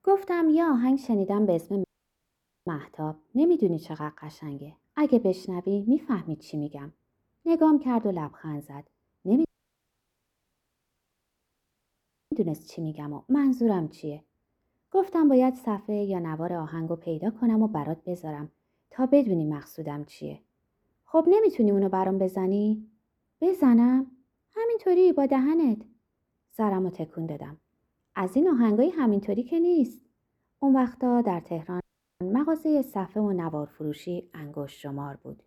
گفتم یا آهنگ شنیدم به اسم محتاب نمیدونی چقدر قشنگه. اگه بشنوی میفهمی چی میگم. نگام کرد و لبخند زد. نمیدونست چی میگم و منظورم چیه. گفتم باید صفحه یا نوار آهنگ رو پیدا کنم و برات بذارم تا بدونی مقصودم چیه. خب نمیتونی اونو برام بزنی؟ بزنم؟ همینطوری با دهنت سرم و تکون دادم از این آهنگایی همینطوری که نیست اون وقتا در تهران مغازه صفحه و نوار فروشی انگوش شمار بود